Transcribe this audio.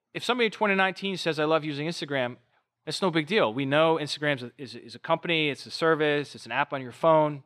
If somebody in 2019 says, "I love using Instagram," that's no big deal. We know Instagram is, is a company, it's a service, it's an app on your phone,